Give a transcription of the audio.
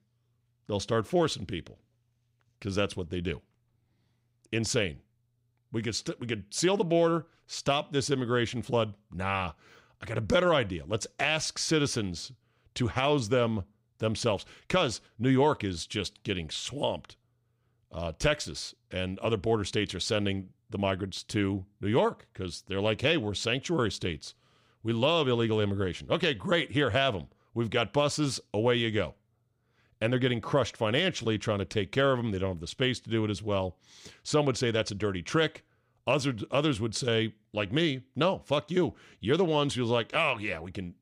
they'll start forcing people because that's what they do. Insane. We could st- we could seal the border, stop this immigration flood. Nah, I got a better idea. Let's ask citizens to house them themselves because New York is just getting swamped. Uh, Texas and other border states are sending the migrants to New York because they're like, hey, we're sanctuary states we love illegal immigration okay great here have them we've got buses away you go and they're getting crushed financially trying to take care of them they don't have the space to do it as well some would say that's a dirty trick others would say like me no fuck you you're the ones who's like oh yeah we can